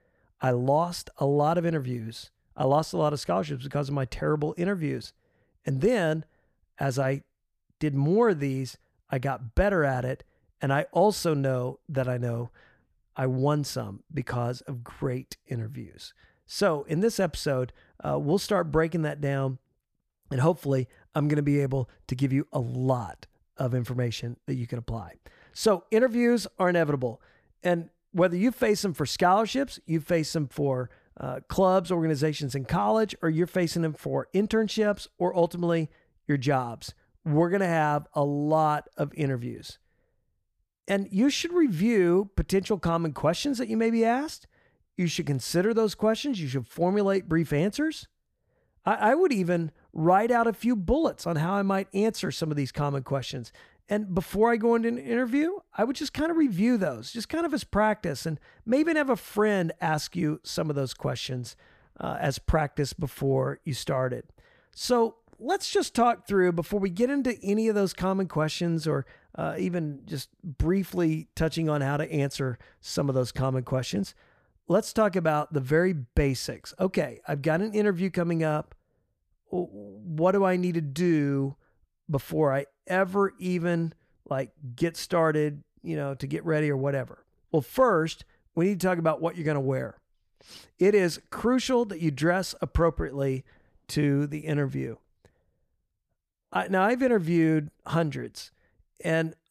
i lost a lot of interviews i lost a lot of scholarships because of my terrible interviews and then as i did more of these I got better at it, and I also know that I know I won some because of great interviews. So in this episode, uh, we'll start breaking that down, and hopefully I'm going to be able to give you a lot of information that you can apply. So interviews are inevitable. And whether you face them for scholarships, you face them for uh, clubs, organizations in college, or you're facing them for internships, or ultimately your jobs. We're going to have a lot of interviews. And you should review potential common questions that you may be asked. You should consider those questions. You should formulate brief answers. I, I would even write out a few bullets on how I might answer some of these common questions. And before I go into an interview, I would just kind of review those, just kind of as practice, and maybe have a friend ask you some of those questions uh, as practice before you started. So, Let's just talk through before we get into any of those common questions or uh, even just briefly touching on how to answer some of those common questions. Let's talk about the very basics. Okay, I've got an interview coming up. What do I need to do before I ever even like get started, you know, to get ready or whatever? Well, first, we need to talk about what you're going to wear. It is crucial that you dress appropriately to the interview. Now I've interviewed hundreds, and